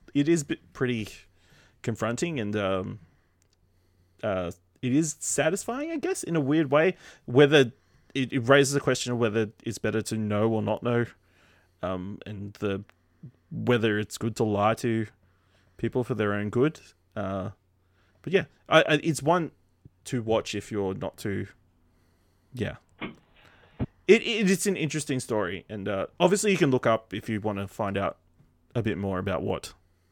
it is bit pretty confronting and um, uh, it is satisfying, I guess, in a weird way. Whether it raises the question of whether it's better to know or not know um and the whether it's good to lie to people for their own good uh but yeah i, I it's one to watch if you're not too yeah it, it it's an interesting story and uh obviously you can look up if you want to find out a bit more about what